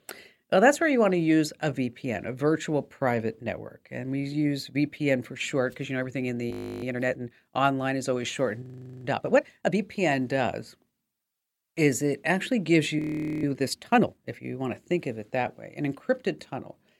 well, that's where you want to use a vpn, a virtual private network. and we use vpn for short because you know everything in the internet and online is always shortened up. but what a vpn does is it actually gives you this tunnel, if you want to think of it that way, an encrypted tunnel.